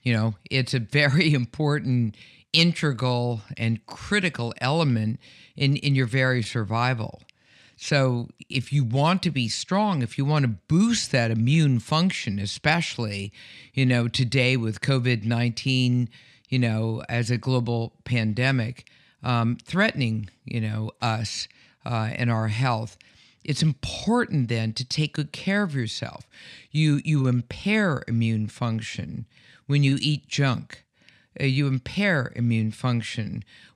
you know it's a very important integral and critical element in, in your very survival so if you want to be strong if you want to boost that immune function especially you know today with covid-19 you know as a global pandemic um, threatening you know us uh, and our health it's important then to take good care of yourself you you impair immune function when you eat junk uh, you impair immune function